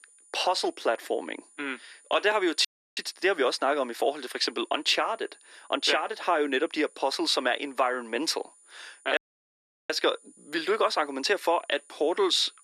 puzzle platforming. Mm. Og det har vi jo tit, der har vi også snakket om i forhold til for eksempel Uncharted. Uncharted ja. har jo netop de her puzzles, som er environmental. Ja. Asger, vil du ikke også argumentere for, at portals,